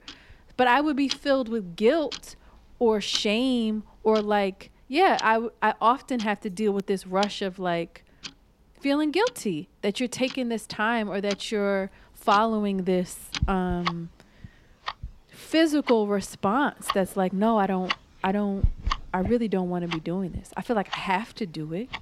but i would be filled with guilt or shame or like yeah i i often have to deal with this rush of like feeling guilty that you're taking this time or that you're following this um physical response that's like no i don't i don't I really don't want to be doing this. I feel like I have to do it.